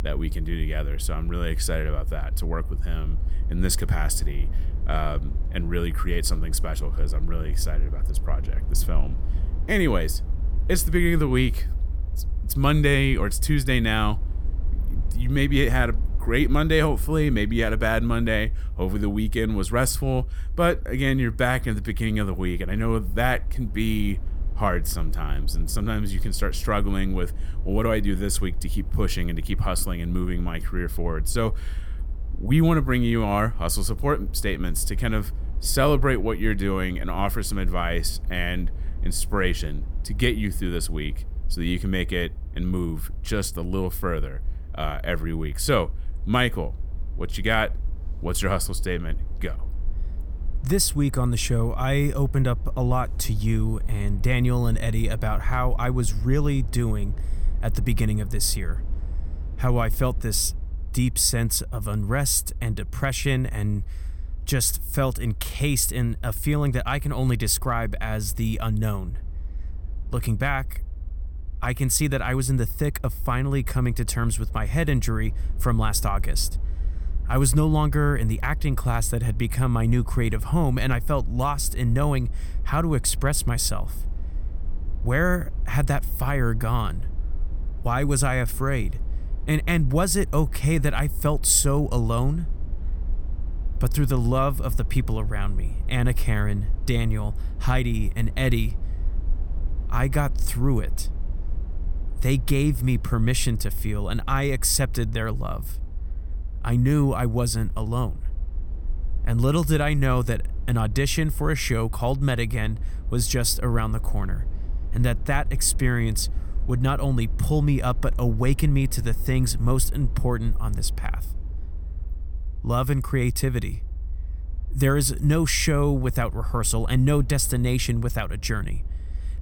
that we can do together so i'm really excited about that to work with him in this capacity um, and really create something special because i'm really excited about this project this film anyways it's the beginning of the week it's, it's monday or it's tuesday now you maybe had a great monday hopefully maybe you had a bad monday hopefully the weekend was restful but again you're back in the beginning of the week and i know that can be Hard sometimes. And sometimes you can start struggling with, well, what do I do this week to keep pushing and to keep hustling and moving my career forward? So we want to bring you our hustle support statements to kind of celebrate what you're doing and offer some advice and inspiration to get you through this week so that you can make it and move just a little further uh, every week. So, Michael, what you got? What's your hustle statement? Go. This week on the show, I opened up a lot to you and Daniel and Eddie about how I was really doing at the beginning of this year. How I felt this deep sense of unrest and depression and just felt encased in a feeling that I can only describe as the unknown. Looking back, I can see that I was in the thick of finally coming to terms with my head injury from last August. I was no longer in the acting class that had become my new creative home, and I felt lost in knowing how to express myself. Where had that fire gone? Why was I afraid? And, and was it okay that I felt so alone? But through the love of the people around me Anna, Karen, Daniel, Heidi, and Eddie I got through it. They gave me permission to feel, and I accepted their love i knew i wasn't alone and little did i know that an audition for a show called met again was just around the corner and that that experience would not only pull me up but awaken me to the things most important on this path love and creativity. there is no show without rehearsal and no destination without a journey